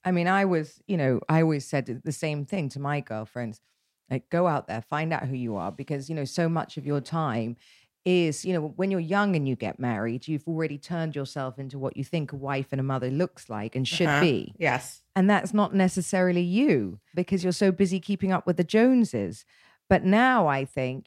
I mean, I was, you know, I always said the same thing to my girlfriends: like, go out there, find out who you are, because you know, so much of your time is, you know, when you're young and you get married, you've already turned yourself into what you think a wife and a mother looks like and should uh-huh. be. Yes, and that's not necessarily you because you're so busy keeping up with the Joneses. But now, I think,